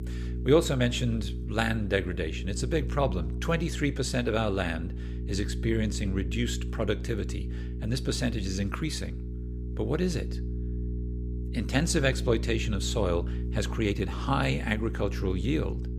We also mentioned land degradation. It's a big problem. 23% of our land is experiencing reduced productivity, and this percentage is increasing. But what is it? Intensive exploitation of soil has created high agricultural yield,